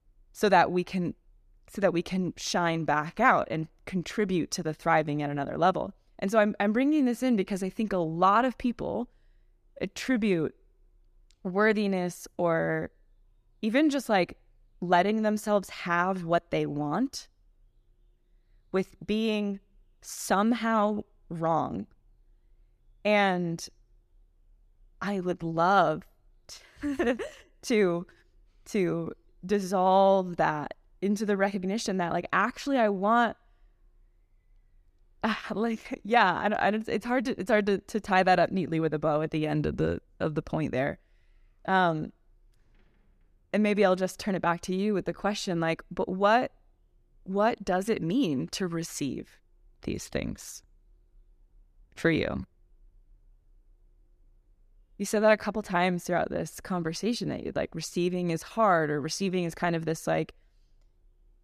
so that we can so that we can shine back out and contribute to the thriving at another level and so I'm, I'm bringing this in because I think a lot of people attribute worthiness or even just like letting themselves have what they want with being somehow wrong and i would love t- to to dissolve that into the recognition that like actually i want like yeah I don't, it's hard to it's hard to, to tie that up neatly with a bow at the end of the of the point there um and maybe I'll just turn it back to you with the question, like, but what, what does it mean to receive these things for you? You said that a couple times throughout this conversation that you'd like receiving is hard or receiving is kind of this like